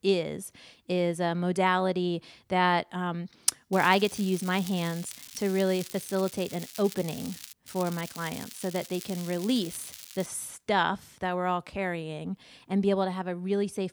is is a modality that um, where i get to use my hands to really facilitate an opening for my clients so that they can release the stuff that we're all carrying and be able to have a really